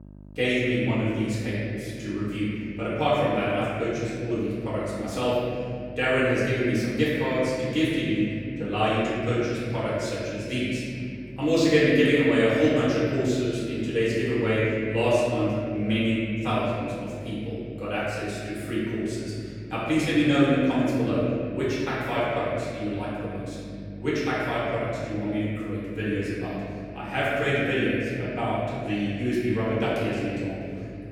gave me one of these cables to review. But apart from that, I've purchased all of these products myself. Darren has given me some gift cards to give to you to allow you to purchase products such as these. I'm also going to be giving away a whole bunch of courses in today's giveaway. Last month, many thousands of people got access to free courses. Now, please let me know in the comments below which Hack 5 products do you like the most? Which Hack 5 products do you want me to create videos about? I have created videos about the USB rubber ducky, as an example,